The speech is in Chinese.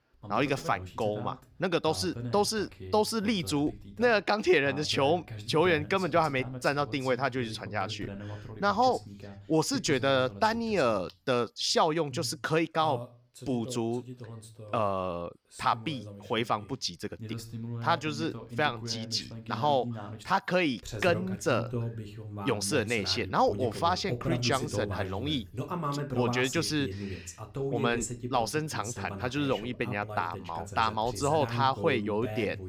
？然后一个反勾嘛，那个都是都是都是立足那个钢铁人的球球员根本就还没站到定位，他就一直传下去。然后我是觉得丹尼尔的效用就是可以刚好补足呃塔壁回防不及这个点，他就是非常积极，然后他可以跟着。勇士的内线，然后我发现 h r i s Johnson 很容易，我觉得就是我们老生常谈，他就是容易被人家打毛，打毛之后他会有一点